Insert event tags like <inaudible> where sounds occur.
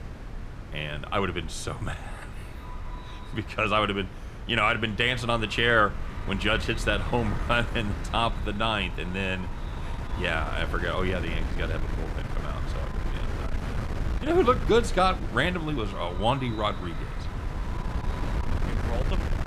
And I would have been so mad <laughs> because I would have been, you know, I'd have been dancing on the chair when Judge hits that home run <laughs> in the top of the ninth. And then, yeah, I forget. Oh, yeah, the Yankees got to have a bullpen come out. So, yeah, not good. You know who looked good, Scott, randomly was uh, Wandy Rodriguez. In